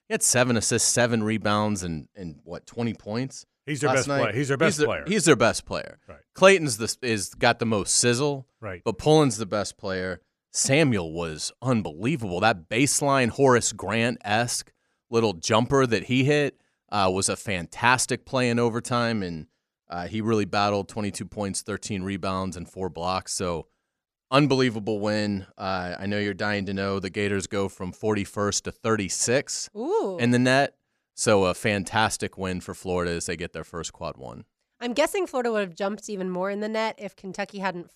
He had seven assists, seven rebounds, and, and what, 20 points? He's their best player. He's their best, he's their, player. he's their best player. He's their best right. player. Clayton's the, is, got the most sizzle, right. but Pullen's the best player. Samuel was unbelievable. That baseline Horace Grant esque. Little jumper that he hit uh, was a fantastic play in overtime, and uh, he really battled—22 points, 13 rebounds, and four blocks. So, unbelievable win! Uh, I know you're dying to know. The Gators go from 41st to 36 Ooh. in the net. So, a fantastic win for Florida as they get their first quad one. I'm guessing Florida would have jumped even more in the net if Kentucky hadn't